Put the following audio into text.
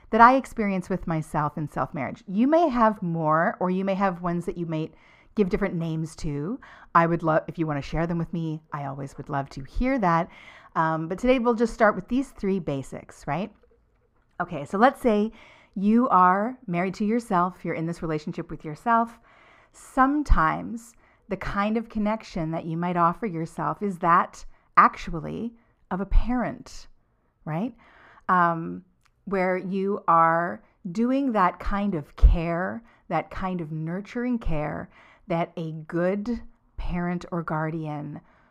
that I experience with myself in self marriage. You may have more, or you may have ones that you may. Give different names to. I would love, if you want to share them with me, I always would love to hear that. Um, but today we'll just start with these three basics, right? Okay, so let's say you are married to yourself, you're in this relationship with yourself. Sometimes the kind of connection that you might offer yourself is that actually of a parent, right? Um, where you are. Doing that kind of care, that kind of nurturing care that a good parent or guardian